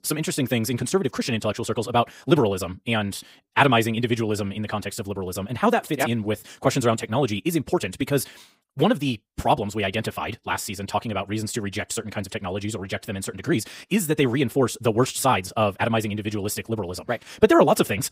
some interesting things in conservative christian intellectual circles about liberalism and atomizing individualism in the context of liberalism and how that fits yeah. in with questions around technology is important because one of the problems we identified last season talking about reasons to reject certain kinds of technologies or reject them in certain degrees is that they reinforce the worst sides of atomizing individualistic liberalism right but there are lots of things,